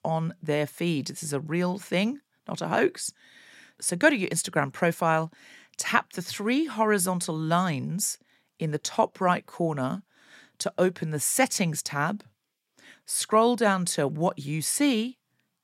on their feed. This is a real thing, not a hoax. So go to your Instagram profile, tap the three horizontal lines in the top right corner to open the settings tab, scroll down to what you see.